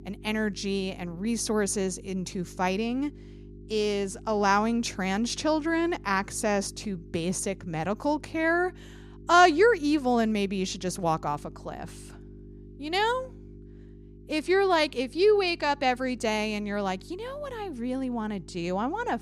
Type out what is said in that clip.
and energy and resources into fighting, is allowing trans children access to basic medical care, uh, you're evil and maybe you should just walk off a cliff. You know? If you're like, if you wake up every day and you're like, you know what I really want to do? I want to